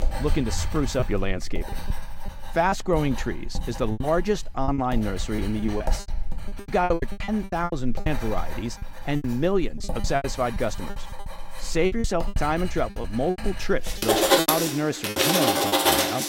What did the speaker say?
looking to spruce up your landscaping Fast Growing Trees is the largest online nursery in the U.S., they've got over 10,000 plant varieties and millions of satisfied customers. Save yourself the time and trouble of multiple trips to those crowded nurseries. You know what I'm talking about.